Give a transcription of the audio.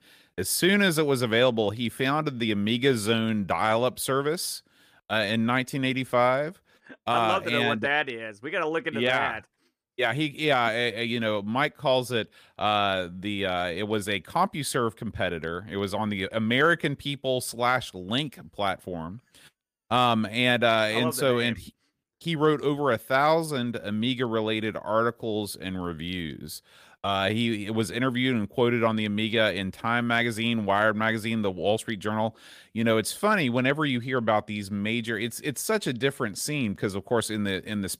as soon as it was available, he founded the Amiga Zone dial-up service uh, in 1985. Uh, i love to and know what that is. We got to look into yeah, that. Yeah, he yeah, uh, you know, Mike calls it uh, the. Uh, it was a CompuServe competitor. It was on the American People slash Link platform. Um and uh I and so and he, he wrote over a thousand Amiga related articles and reviews. Uh, he, he was interviewed and quoted on the Amiga, in Time Magazine, Wired Magazine, the Wall Street Journal. You know, it's funny whenever you hear about these major. It's it's such a different scene because, of course, in the in the